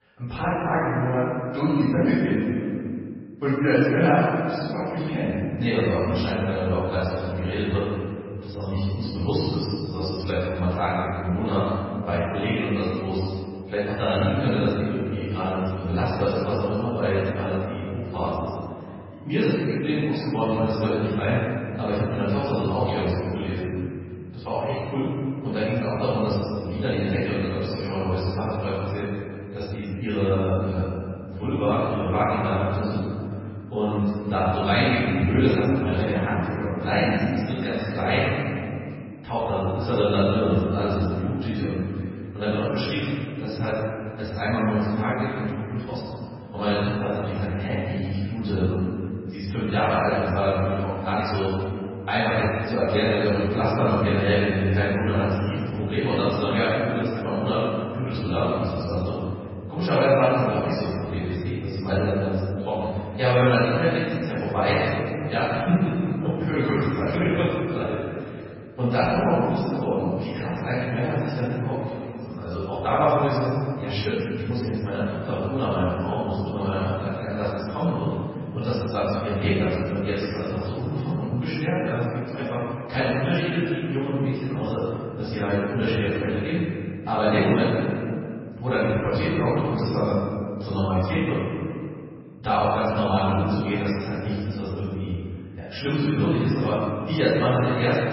ein paar Tagen im Monat durch die Hölle gehen und wir als Männer das überhaupt nicht kennen. Nee, und auch wahrscheinlich, weil darüber auch gar nicht so offen geredet wird, dass auch nicht uns bewusst ist, dass es vielleicht auch mal Tage gibt im Monat bei Kolleginnen oder so, wo es vielleicht auch daran liegen könnte, dass die irgendwie gerade nicht so belastbar ist oder was auch immer, weil jetzt gerade die Hochphase ist. Mir ist es extrem bewusst geworden, ich meine, das gehört ja nicht rein, aber ich habe meiner Tochter so ein Aufklärungsbuch gelesen. Das war auch echt cool. Und da ging es auch darum, dass Lina, die Entdeckerin, ich glaube, das habe ich schon mal bei beste Vaterfreunden erzählt, dass die ihre äh, Vulva, ihre Vagina untersucht und da so reingeht in die Höhle. Es hat meine Mit Tochter, der Hand, oder was? Nein, sie ist, wird ganz klein und taucht da, ist er da dann da drin und es ist alles so blutig und, und da wird auch beschrieben, dass halt dass es einmal im Monat die Tage gibt und Blut rauskommt. Und meine Tochter hat natürlich gesagt, hä, wie, ich blute. Und sie ist fünf Jahre alt und das war dann für mich auch gar nicht so einfach jetzt zu erklären, weil sie auch mit Pflastern und generell, wenn sie eine kleine Wunde hat, hat sie Riesenprobleme. Und dann zu sagen, ja übrigens, einmal im Monat blutest du da und das ist dann so. Komischerweise war das dann doch nicht so ein Problem für sie, weil sie meinte dann ganz trocken, ja, aber wenn man dann Kinder kriegt, das ist ja vorbei. Ich so, hm, ja, für eine kurze Zeit, für eine kurze Zeit. Und da ist mir auch noch mal bewusst geworden, wie krass eigentlich Männer sich damit überhaupt nicht befassen. Also auch da war für mich so, ja stimmt, ich muss ja jetzt meiner Tochter oder meine Frau muss irgendwann meiner Tochter erklären, dass das kommen wird und dass das dann zu ihrem Leben dazu gehört. Jetzt ist alles noch so unbefangen und unbeschwert. Ja? Es gibt einfach keine Unterschiede zwischen Jungen und Mädchen, außer dass sie halt unterschiedlich auf Toilette gehen. Aber in dem Moment, wo dann die Pubertät kommt und es dann da zur Normalität wird, da auch ganz normal mit umzugehen, dass es halt nichts ist, was irgendwie ja, schlimm sowieso nicht ist. Aber ich als Mann hatte erst...